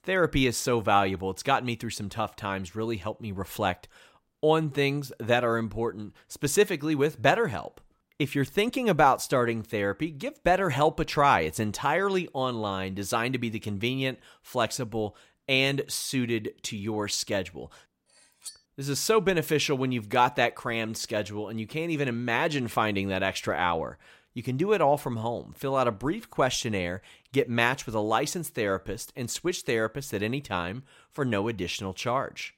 Therapy is so valuable. It's gotten me through some tough times, really helped me reflect on things that are important, specifically with BetterHelp. If you're thinking about starting therapy, give BetterHelp a try. It's entirely online, designed to be the convenient, flexible, and suited to your schedule. This is so beneficial when you've got that crammed schedule and you can't even imagine finding that extra hour. You can do it all from home. Fill out a brief questionnaire, get matched with a licensed therapist, and switch therapists at any time for no additional charge.